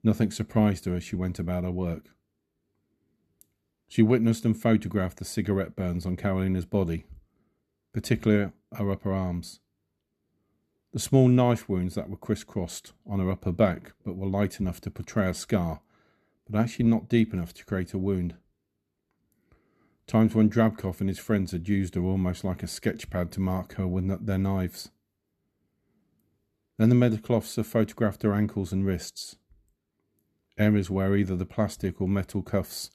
Nothing surprised her as she went about her work. She witnessed and photographed the cigarette burns on Carolina's body, particularly her upper arms. The small knife wounds that were crisscrossed on her upper back but were light enough to portray a scar, but actually not deep enough to create a wound. Times when Drabkoff and his friends had used her almost like a sketch pad to mark her with their knives. Then the medical officer photographed her ankles and wrists, areas where either the plastic or metal cuffs,